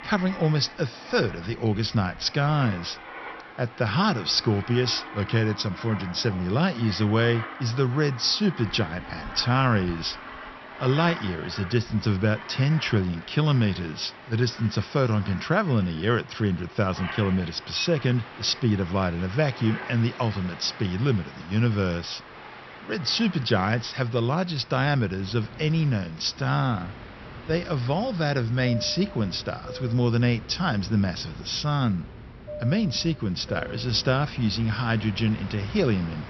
covering almost a third of the August night skies. At the heart of Scorpius, located some 470 light years away, is the red supergiant Antares. A light year is a distance of about 10 trillion kilometres, the distance a photon can travel in a year at 300,000 kilometres per second, the speed of light in a vacuum, and the ultimate speed limit of the universe. Red supergiants have the largest diameters of any known star. They evolve out of main sequence stars with more than eight times the mass of the Sun. A main sequence star is a star fusing hydrogen into helium in